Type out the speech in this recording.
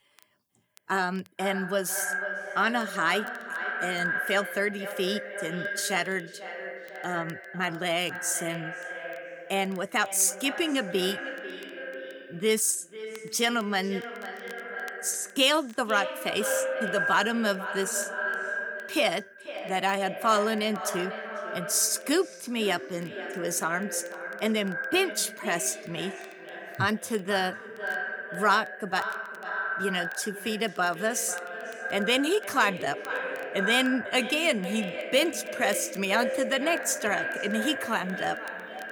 Um, and was on a hike and fell thirty feet and shattered um, my legs. And and without skipping a beat, this gentleman scaled the rock face to the bottom of this pit that I had fallen into and scooped me up into his arms and then bench pressed me onto the rock about you know two feet above us and then he climbed up and then again he bench pressed me onto the next truck and he climbed up